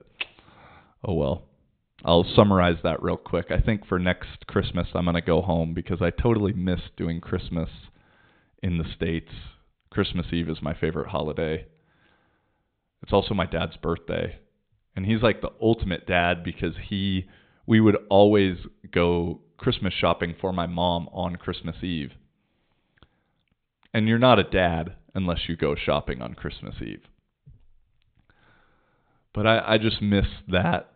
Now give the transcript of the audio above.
oh well. I'll summarize that real quick. I think for next Christmas I'm going to go home because I totally miss doing Christmas in the States. Christmas Eve is my favorite holiday. It's also my dad's birthday, and he's like the ultimate dad because he we would always go Christmas shopping for my mom on Christmas Eve. And you're not a dad unless you go shopping on Christmas Eve but I, I just miss that